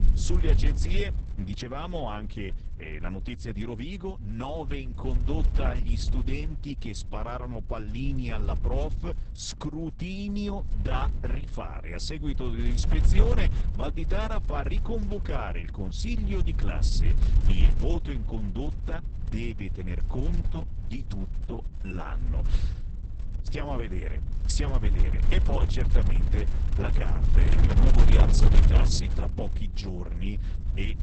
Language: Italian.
Sulle agenzie dicevamo anche eh, la notizia di Rovigo, nove in condotta agli studenti che spararono pallini alla prof, scrutinio da rifare. A seguito dell'ispezione Valditara fa riconvocare il Consiglio di classe. Il voto in condotta deve tener conto di tutto l'anno. Stiamo a vedere, stiamo a vedere. E poi certamente la Garda, il nuovo rialzo dei tassi tra pochi giorni e